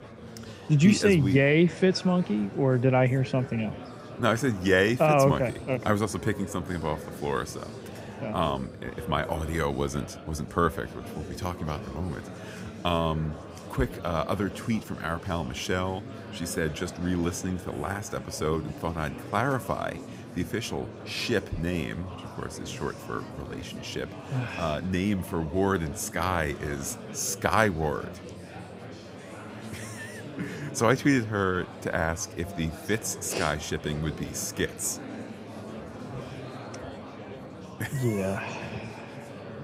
See, you say we, yay FitzMonkey or did I hear something else? No, I said yay Fitzmonkey. Oh, okay. Okay. I was also picking something up off the floor, so yeah. um if my audio wasn't wasn't perfect, which we'll be talking about in a moment. Um Quick uh, other tweet from our pal Michelle. She said, just re listening to the last episode and thought I'd clarify the official ship name, which of course is short for relationship, uh, name for Ward and Sky is Skyward. so I tweeted her to ask if the Fitz Sky shipping would be Skits. yeah. Uh,